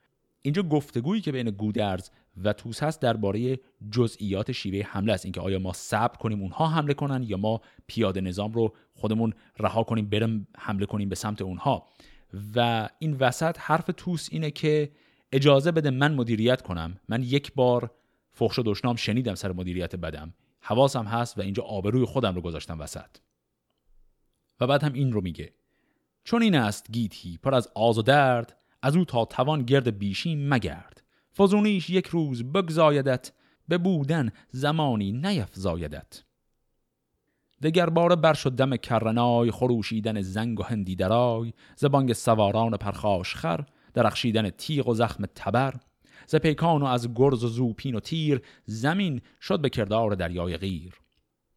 گفتگویی که بین گودرز و توس هست درباره جزئیات شیوه حمله است اینکه آیا ما صبر کنیم اونها حمله کنن یا ما پیاده نظام رو خودمون رها کنیم بریم حمله کنیم به سمت اونها و این وسط حرف توس اینه که اجازه بده من مدیریت کنم من یک بار فخش و دشنام شنیدم سر مدیریت بدم حواسم هست و اینجا آبروی خودم رو گذاشتم وسط و بعد هم این رو میگه چون این است گیتی پر از آز و درد از او تا توان گرد بیشی مگرد فزونیش یک روز بگزایدت به بودن زمانی نیفزایدت دگر باره بر شد دم کرنای خروشیدن زنگ و هندی درای زبانگ سواران پرخاش پرخاشخر درخشیدن تیغ و زخم تبر ز پیکان و از گرز و زوپین و تیر زمین شد به کردار دریای غیر